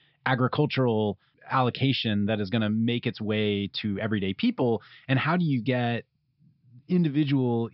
agricultural allocation that is going to make its way to everyday people and how do you get individual